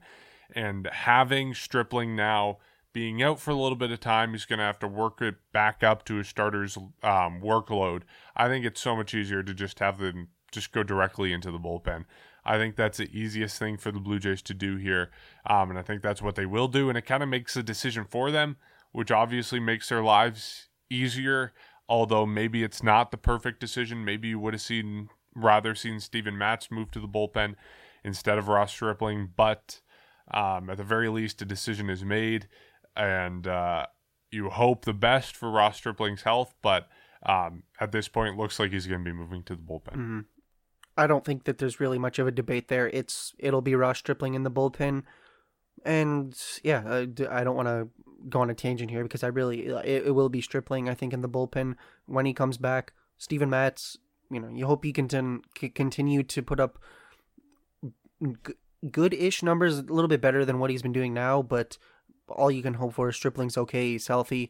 and having stripling now being out for a little bit of time, he's going to have to work it back up to a starter's um, workload. i think it's so much easier to just have them just go directly into the bullpen. i think that's the easiest thing for the blue jays to do here. Um, and i think that's what they will do. and it kind of makes a decision for them, which obviously makes their lives easier, although maybe it's not the perfect decision. maybe you would have seen. Rather seen Steven Matz move to the bullpen instead of Ross Stripling, but um, at the very least, a decision is made and uh, you hope the best for Ross Stripling's health. But um, at this point, looks like he's going to be moving to the bullpen. Mm-hmm. I don't think that there's really much of a debate there. It's It'll be Ross Stripling in the bullpen. And yeah, I don't want to go on a tangent here because I really, it, it will be Stripling, I think, in the bullpen when he comes back. Steven Matz. You know, you hope he can t- continue to put up g- good-ish numbers, a little bit better than what he's been doing now. But all you can hope for is Stripling's okay, he's healthy,